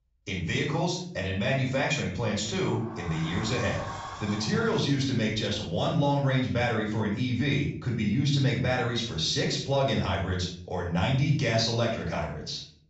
In vehicles and in manufacturing plants, too, in the years ahead. The materials used to make just one long range battery for an EV could be used to make batteries for six plug in hybrids or 90 gas electric hybrids.